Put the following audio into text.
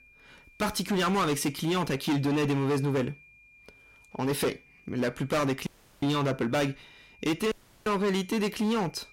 particulièrement avec ses clientes à qui il donnait des mauvaises nouvelles. En effet, la plupart des clients d'Applebag étaient en réalité des clientes.